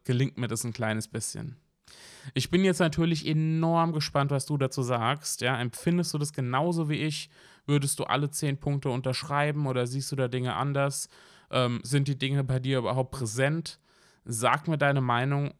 gelingt mir das ein kleines bisschen. Ich bin jetzt natürlich enorm gespannt, was du dazu sagst. Ja? Empfindest du das genauso wie ich? Würdest du alle zehn Punkte unterschreiben oder siehst du da Dinge anders? Ähm, sind die Dinge bei dir überhaupt präsent? Sag mir deine Meinung